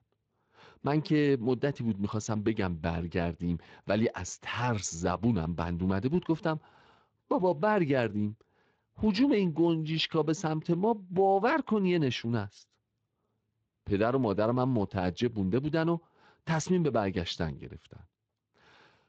من که مدتی بود میخواستم بگم برگردیم ولی از ترس زبونم بند اومده بود گفتم بابا برگردیم حجوم این گنجیشکا به سمت ما باور کنیه یه نشون است پدر و مادرم هم متعجب بونده بودن و تصمیم به برگشتن گرفتن